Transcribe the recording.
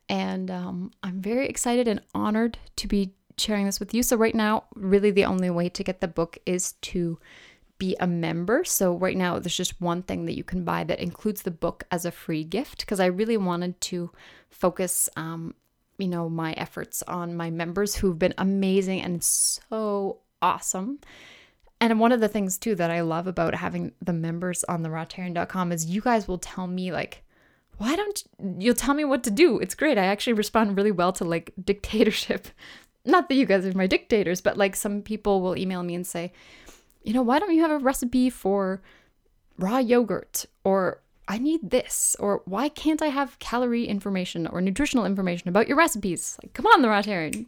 and um I'm very excited and honored to be sharing this with you so right now really the only way to get the book is to be a member so right now there's just one thing that you can buy that includes the book as a free gift because i really wanted to focus um, you know my efforts on my members who've been amazing and so awesome and one of the things too that i love about having the members on the rotarian.com is you guys will tell me like why don't you tell me what to do it's great i actually respond really well to like dictatorship not that you guys are my dictators but like some people will email me and say you know, why don't you have a recipe for raw yogurt? Or I need this. Or why can't I have calorie information or nutritional information about your recipes? Like, come on, the Rotarian,